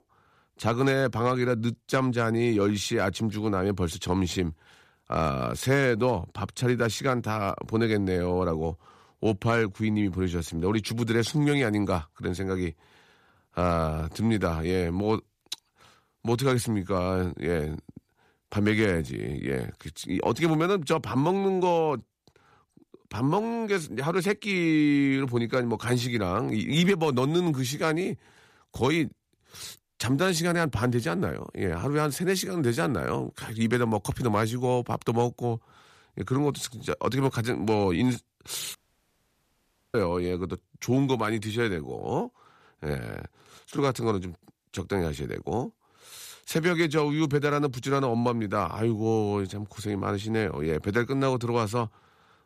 작은애 방학이라 늦잠 자니, 10시에 아침 주고 나면 벌써 점심, 아, 새해도밥 차리다 시간 다 보내겠네요. 라고. 5892님이 보내주셨습니다. 우리 주부들의 숙명이 아닌가, 그런 생각이, 아, 듭니다. 예, 뭐, 뭐 어떻게 하겠습니까 예, 밥 먹여야지. 예, 그치. 어떻게 보면은, 저밥 먹는 거, 밥 먹는 게, 하루에 세 끼를 보니까, 뭐, 간식이랑, 입에 뭐, 넣는 그 시간이 거의, 잠자는 시간에 한반 되지 않나요? 예, 하루에 한 세네 시간은 되지 않나요? 입에다 뭐, 커피도 마시고, 밥도 먹고, 예, 그런 것도 진짜 어떻게 보면 가장 뭐~ 인 있어요 예 그것도 좋은 거 많이 드셔야 되고 예술 같은 거는 좀 적당히 하셔야 되고 새벽에 저~ 우유 배달하는 부지런한 엄마입니다 아이고 참 고생이 많으시네요 예 배달 끝나고 들어가서